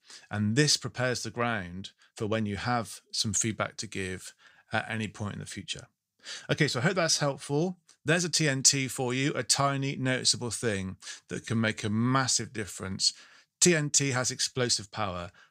And this prepares the ground for when you have some feedback to give at any point in the future. Okay, so I hope that's helpful. There's a TNT for you, a tiny, noticeable thing that can make a massive difference. TNT has explosive power.